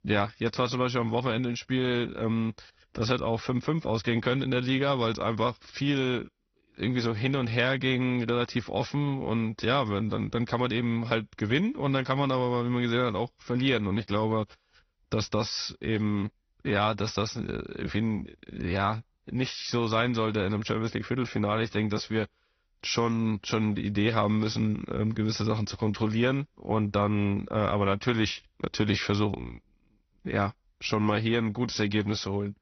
ja jetzt war zum Beispiel am Wochenende ein Spiel, ähm, das hätte auch 5-5 ausgehen können in der Liga, weil es einfach viel irgendwie so hin und her ging, relativ offen und ja, wenn, dann dann kann man eben halt gewinnen und dann kann man aber, wie man gesehen hat, auch verlieren. Und ich glaube, dass das eben ja, dass das jeden, ja nicht so sein sollte in einem Champions League Viertelfinale. Ich denke, dass wir schon schon die Idee haben müssen, gewisse Sachen zu kontrollieren und dann aber natürlich natürlich versuchen, ja, schon mal hier ein gutes Ergebnis zu holen.